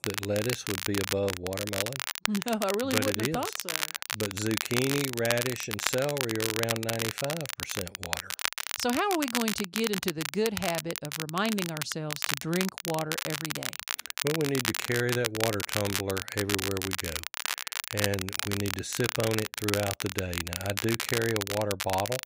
that lettuce would be above watermelon? No, I really but wouldn't it have is. thought so. But zucchini, radish, and celery are around 95% water. So, how are we going to get into the good habit of reminding ourselves to drink water every day? Well, we need to carry that water tumbler everywhere we go. And we need to sip on it throughout the day. Now, I do carry a water bottle.